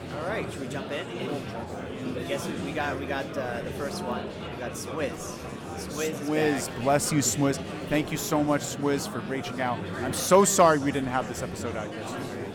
All right, should we jump in? Oh, we'll jump in. Guess who? We got we got uh, the first one. We got Smiz. Smiz. Smiz, bless you Smiz. Thank you so much Smiz for reaching out. I'm so sorry we didn't have this episode out yesterday.